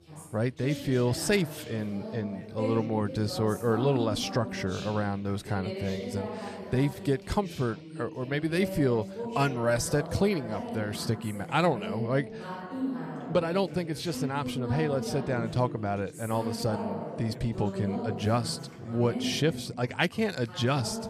Right, they feel safe in in a little more disorder or a little less structure around those kind of things, and they get comfort, or, or maybe they feel unrest at cleaning up their sticky. Ma- I don't know. Like, but I don't think it's just an option of hey, let's sit down and talk about it, and all of a sudden these people can adjust what shifts. Like, I can't adjust.